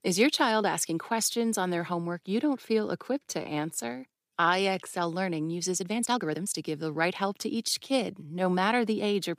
Is your child asking questions on their homework you don't feel equipped to answer? IXL Learning uses advanced algorithms to give the right help to each kid, no matter the age or